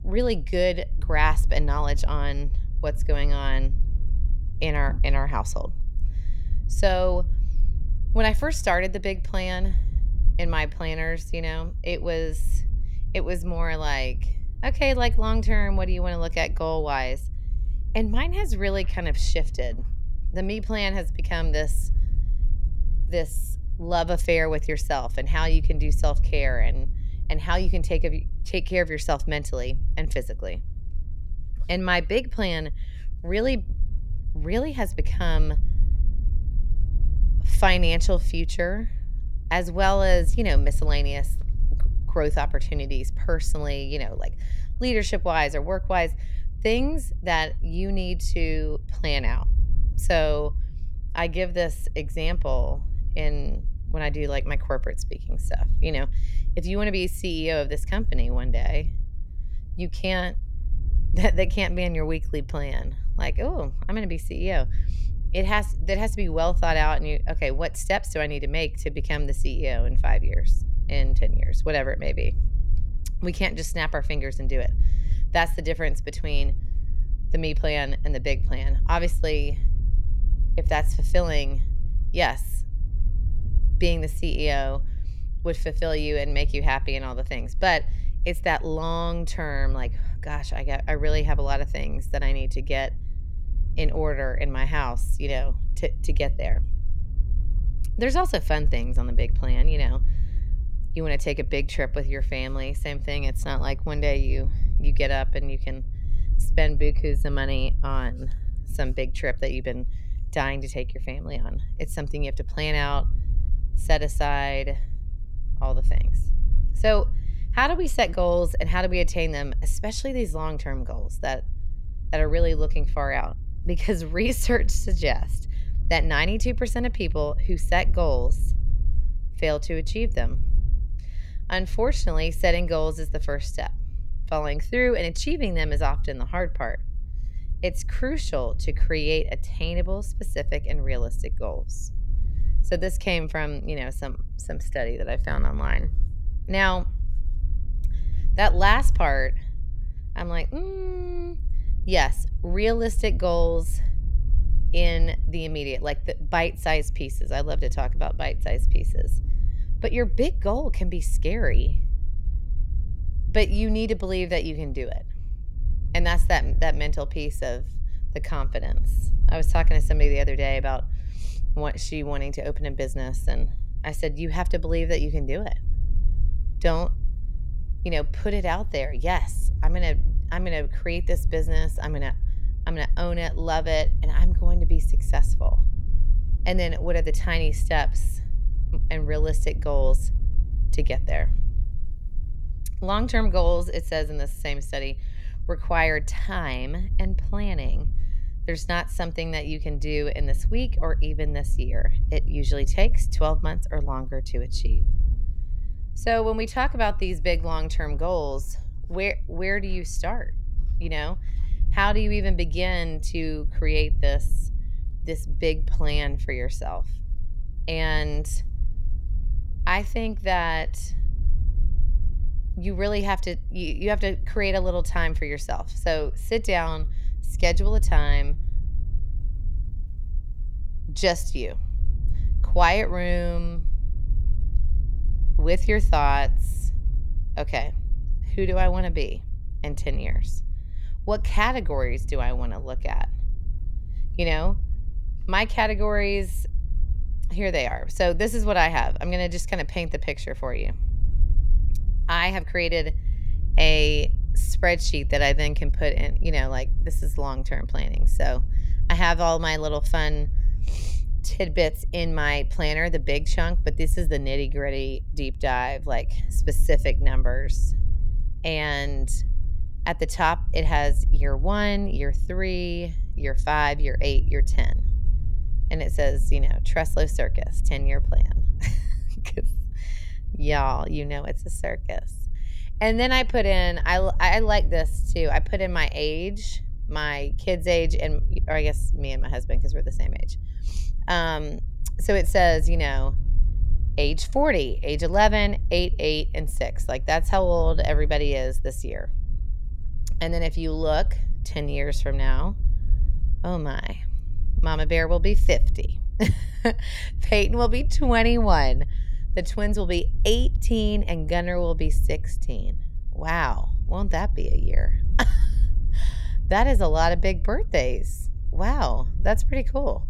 really good grasp and knowledge on what's going on in our in our household. So when I first started the big plan in my planners, you know, it was it was more like okay, like long term, what do you want to look at goal wise? And mine has really kind of shifted. The me plan has become this this love affair with yourself and how you can do self-care and and how you can take a, take care of yourself mentally and physically. And my big plan really, really has become financial future, as well as, you know, miscellaneous g- growth opportunities personally, you know, like leadership wise or work wise, things that you need to plan out. So I give this example in when I do like my corporate speaking stuff. You know, if you want to be CEO of this company one day, you can't that can't be in your weekly plan, like, oh, I'm gonna be CEO. It has that has to be well thought out. And you okay, what steps do I need to make to become the CEO in five years, in 10 years, whatever it may be. We can't just snap our fingers and do it. That's the difference between the me plan and the big plan. Obviously, if that's fulfilling, yes, being the CEO would fulfill you and make you happy and all the things. But it's that long term like, gosh, I got I really have a lot of things that I need to get in order in my house, you know, to, to get there. There's also fun things on the big plan, you know. You want to take a big trip with your family, same thing. It's not like one day you you get up and you can spend of money on some big trip that you've been dying to take your family on. It's something you have to plan out, set aside, all the things. So how do we set goals and how do we attain them, especially these long-term goals that, that are really looking far out? Because research suggests that 92% of people who set goals fail to achieve them. Unfortunately, setting goals is the first step. Following through and achieving them is often the hard part. It's crucial to create attainable, specific, and realistic goals. So this came from, you know, some some study that I found online. Now that last part, I'm like, "Mm, yes, realistic goals in the immediate, like the bite-sized pieces. I love to talk about bite-sized pieces. But your big goal can be scary. But you need to believe that you can do it. And that's that that mental piece of the confidence. I was talking to somebody the other day about what she wanting to open a business and I said, "You have to believe that you can do it. Don't you know put it out there yes i'm gonna i'm gonna create this business i'm gonna i'm gonna own it love it and i'm going to be successful and then what are the tiny steps and realistic goals to get there long-term goals it says in the same study require time and planning there's not something that you can do in this week or even this year it usually takes 12 months or longer to achieve so when we talk about these big long-term goals, where, where do you start? You know? How do you even begin to create this, this big plan for yourself? And I think that you really have to you, you have to create a little time for yourself. So sit down, schedule a time. just you. Quiet room, With your thoughts, okay, who do I want to be in 10 years? What categories do I want to look at? You know, my categories here they are. So, this is what I have. I'm going to just kind of paint the picture for you. I have created a spreadsheet that I then can put in, you know, like this is long term planning. So, I have all my little fun tidbits in my planner the big chunk but this is the nitty gritty deep dive like specific numbers and at the top it has year one year three year five year eight year ten and it says you know treslo circus ten-year plan because y'all you know it's a circus and then i put in i, I like this too i put in my age my kids age and or i guess me and my husband because we're the same age um so it says you know age 40 age 11 8 8 and 6 like that's how old everybody is this year and then if you look 10 years from now oh my mama bear will be 50 peyton will be 21 the twins will be 18 and gunner will be 16 wow won't that be a year That is a lot of big birthdays. Wow, that's pretty cool.